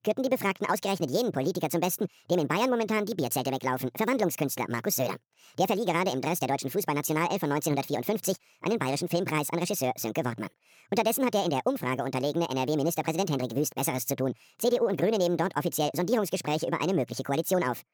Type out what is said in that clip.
kürten die Befragten ausgerechnet jenen Politiker zum Besten, dem in Bayern momentan die Bierzelte weglaufen, Verwandlungskünstler Markus Söder. Der verlieh gerade im Dress der deutschen Fußballnationalelf von 1954 einen bayerischen Filmpreis an Regisseur Sönke Wortmann. Unterdessen hat der in der Umfrage unterlegene NRW Ministerpräsident Hendrik Wüst Besseres zu tun. CDU und Grüne nehmen dort offiziell Sondierungsgespräche über eine mögliche Koalition auf.